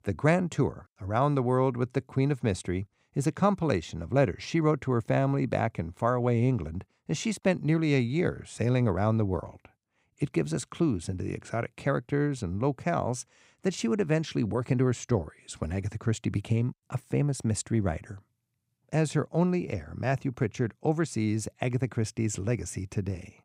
The Grand Tour Around the World with the Queen of Mystery is a compilation of letters she wrote to her family back in faraway England as she spent nearly a year sailing around the world. It gives us clues into the exotic characters and locales that she would eventually work into her stories when Agatha Christie became a famous mystery writer. As her only heir, Matthew Pritchard oversees Agatha Christie's legacy today.